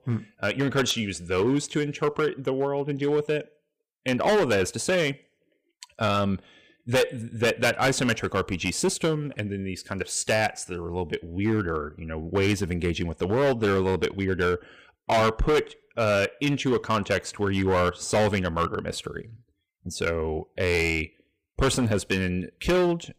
Mm. Uh, you're encouraged to use those to interpret the world and deal with it. And all of that is to say um, that that that isometric RPG system and then these kind of stats that are a little bit weirder, you know, ways of engaging with the world that are a little bit weirder are put uh, into a context where you are solving a murder mystery, and so a Person has been killed